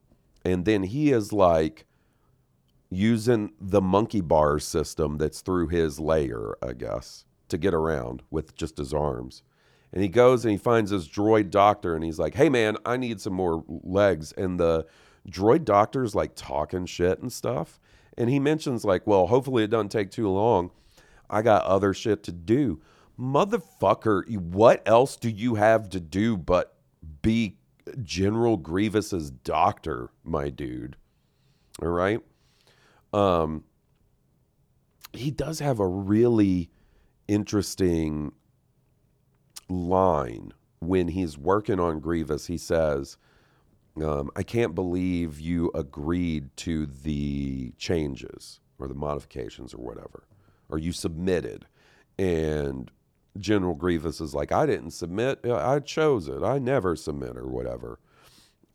and then he is like using the monkey bar system that's through his layer, I guess, to get around with just his arms. And he goes and he finds this droid doctor, and he's like, hey man, I need some more legs. And the droid doctor's like talking shit and stuff and he mentions like well hopefully it doesn't take too long i got other shit to do motherfucker what else do you have to do but be general grievous's doctor my dude all right um he does have a really interesting line when he's working on grievous he says. Um, I can't believe you agreed to the changes or the modifications or whatever. Or you submitted. And General Grievous is like, I didn't submit. I chose it. I never submit or whatever.